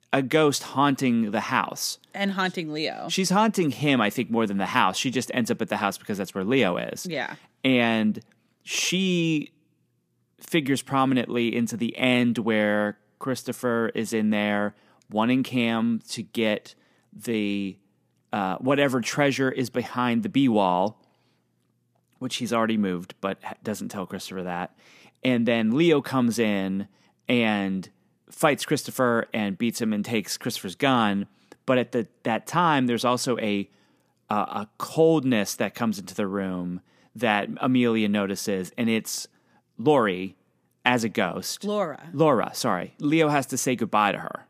a ghost haunting the house and haunting Leo. She's haunting him. I think more than the house. She just ends up at the house because that's where Leo is. Yeah, and she figures prominently into the end where Christopher is in there, wanting Cam to get. The uh, whatever treasure is behind the B wall, which he's already moved, but doesn't tell Christopher that. And then Leo comes in and fights Christopher and beats him and takes Christopher's gun. But at the, that time, there's also a, uh, a coldness that comes into the room that Amelia notices. And it's Lori as a ghost. Laura. Laura, sorry. Leo has to say goodbye to her.